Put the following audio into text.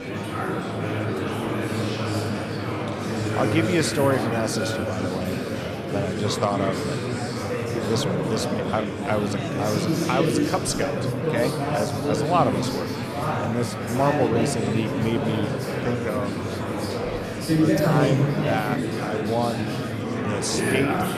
give you a story from my sister, by the way, that I just thought of. That this this I was a I was a I was a Cub Scout, okay, as as a lot of us were. And this marble racing league made me think of the time that I won the state